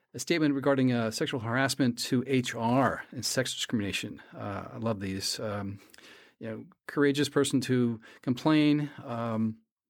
a statement regarding uh, sexual harassment to HR and sex discrimination. Uh, I love these. Um, you know, courageous person to complain um,